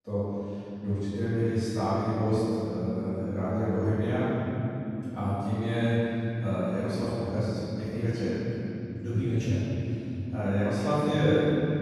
to do určité míry stálý host Rádia Bohemia a tím je Jaroslav Kuchař. Pěkný večer. Dobrý večer. Jaroslav je